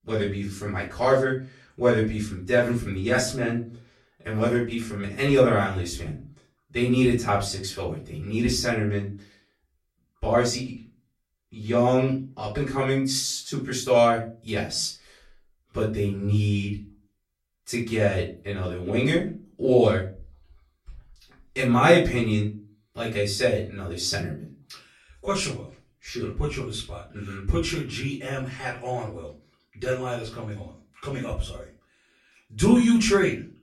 Whether it be from Mike Carver, whether it be from Devin from the Yes Men, and whether it be from any other Islanders fan, they need a top six forward. They need a centerman. Barzy, young, up and coming superstar, yes. But they need to get another winger, or, in my opinion, like I said, another centerman. Question, Will? Sure. Gonna put you on the spot. Mm-hmm. Put your GM hat on, Will. Deadline is coming on, coming up. Sorry. Do you trade